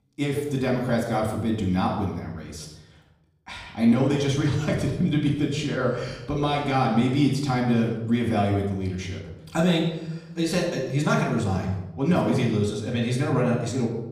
if the Democrats, God forbid, do not win that race, I know they just reelected him to be the chair, but my God, maybe it's time to reevaluate the leadership. I mean, you say he's not going to resign. Well, no, if, if he loses, I mean, he's going to run out, he's going to